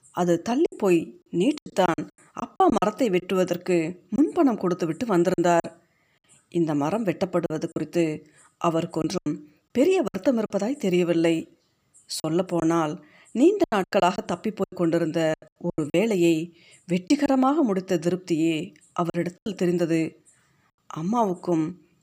அது தள்ளிப்போய் நேற்றுத்தான் அப்பா மரத்தை வெட்டுவதற்கு முன்பணம் கொடுத்துவிட்டு வந்திருந்தார் இந்த மரம் வெட்டப்படுவது குறித்து அவர் கொன்றும் பெரிய வருத்தம் இருப்பதாய் தெரியவில்லை சொல்லப்போனால் நீண்ட நாட்களாக போய் கொண்டிருந்த ஒரு வேலையை வெற்றிகரமாக முடித்த திருப்தியே அவரிடத்தில் தெரிந்தது அம்மாவுக்கும்